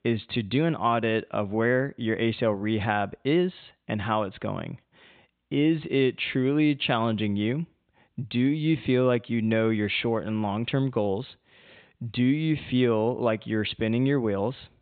is to do an audit of where your ACL rehab is and how it's going. Is it truly challenging you? Do you feel like you know your short and long term goals? Do you feel like you're spinning your wheels?